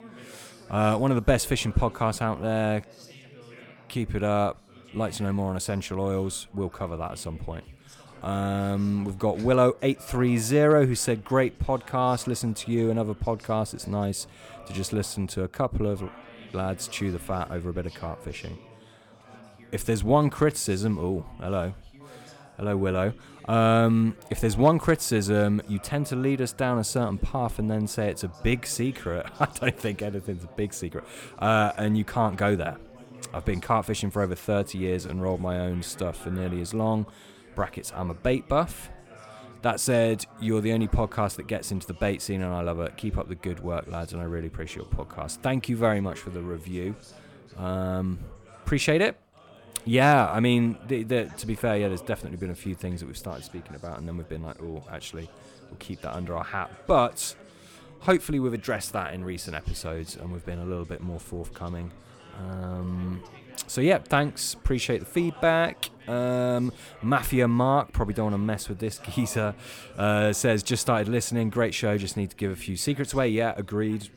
one of the best fishing podcasts out there. Keep it up. Like to know more on essential oils. We'll cover that at some point um we've got willow 830 who said great podcast listen to you and other podcasts it's nice to just listen to a couple of lads chew the fat over a bit of carp fishing if there's one criticism oh hello hello willow um if there's one criticism you tend to lead us down a certain path and then say it's a big secret i don't think anything's a big secret uh and you can't go there i've been carp fishing for over 30 years and rolled my own stuff for nearly as long Brackets, I'm a bait buff. That said, you're the only podcast that gets into the bait scene, and I love it. Keep up the good work, lads, and I really appreciate your podcast. Thank you very much for the review. Um, appreciate it. Yeah, I mean, the, the, to be fair, yeah, there's definitely been a few things that we've started speaking about, and then we've been like, oh, actually, we'll keep that under our hat. But hopefully, we've addressed that in recent episodes, and we've been a little bit more forthcoming. Um, so yeah, thanks. Appreciate the feedback. Um Mafia Mark probably don't want to mess with this. Geezer, uh, says just started listening. Great show. Just need to give a few secrets away. Yeah, agreed.